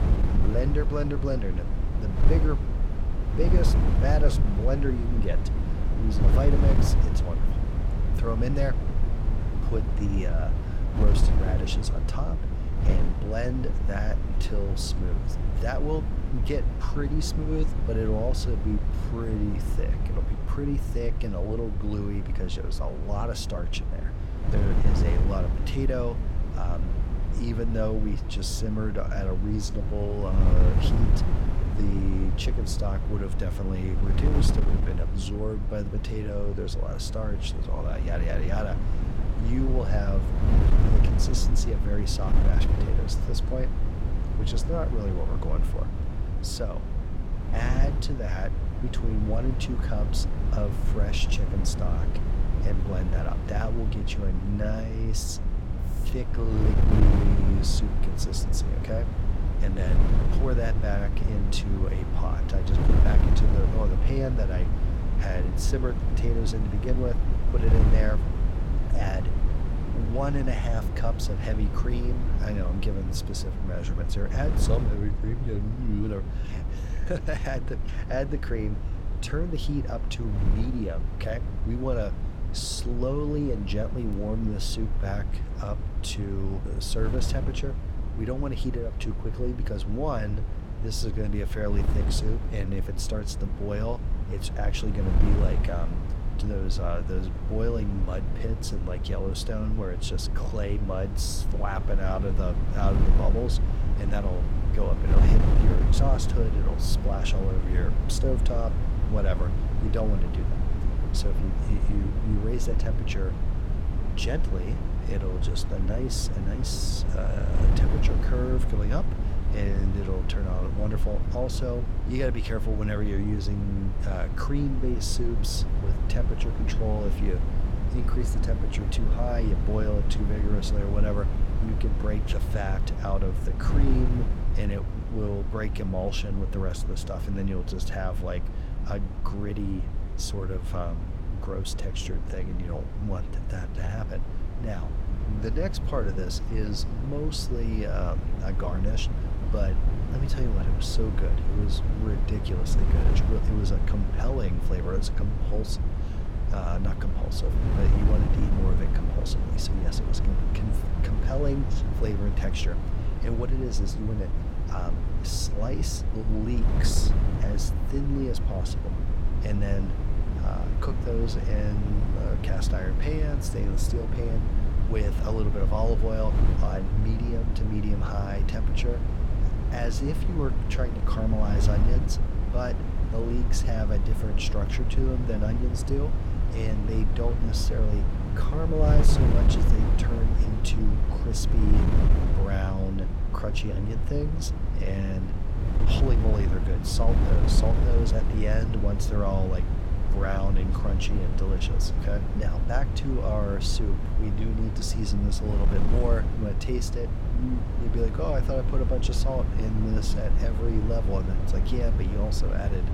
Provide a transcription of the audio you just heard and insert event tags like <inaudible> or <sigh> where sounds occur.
blender blender blender and the, the bigger biggest baddest blender you can get I'm using a vitamix it's wonderful throw them in there Put the uh, roasted radishes on top and blend that until smooth. That will get pretty smooth, but it'll also be pretty thick. It'll be pretty thick and a little gluey because there's a lot of starch in there. There is a lot of potato. Um, even though we just simmered at a reasonable uh, heat, the chicken stock would have definitely reduced. It would have been absorbed by the potato. There's a lot of starch. There's all that, yada, yada, yada you will have the consistency of very soft mashed potatoes at this point which is not really what we're going for so add to that between one and two cups of fresh chicken stock and blend that up that will get you a nice thick liquidy soup consistency okay and then pour that back into a pot i just put it back into the oh the pan that i had simmered the potatoes in to begin with put it in there add one and a half cups of heavy cream. I know I'm giving specific measurements here. Add some heavy cream. Yeah. Whatever. <laughs> add the add the cream. Turn the heat up to medium. Okay. We wanna slowly and gently warm the soup back up to the service temperature. We don't want to heat it up too quickly because one, this is going to be a fairly thick soup. And if it starts to boil, it's actually going to be like um to those uh those boiling mud pits in like Yellowstone where it's just clay mud slapping out of the out of the bubbles and that'll go up and it'll hit your exhaust hood it'll splash all over your stove top whatever you don't want to do that so if you if you you raise that temperature gently it'll just a nice a nice uh temperature curve going up and it'll turn out wonderful also you got to be careful whenever you're using uh cream based soups with temperature control if you increase the temperature too high you boil it too vigorously or whatever you can break the fat out of the cream and it will break emulsion with the rest of the stuff and then you'll just have like a gritty sort of um Gross textured thing, and you don't want that to happen. Now, the next part of this is mostly um, a garnish, but let me tell you what it was so good. It was ridiculously good. It was re- It was a compelling flavor. It was a compulsive, uh, not compulsive, but you wanted to eat more of it compulsively. So yes, it was com- com- compelling flavor and texture. And what it is is you want to um, slice leeks as thinly as possible, and then. Uh, cook those in a cast iron pan stay in the steel pan with a little bit of olive oil on medium to medium high temperature as if you were trying to caramelize onions but the leeks have a different structure to them than onions do and they don't necessarily caramelize so much as they turn into crispy brown crunchy onion things and holy moly they're good salt those salt those at the end once they're all like Brown and crunchy and delicious. Okay. Now back to our soup. We do need to season this a little bit more. You want to taste it? Mm. You'd be like, oh, I thought I put a bunch of salt in this at every level. And it's like, yeah, but you also added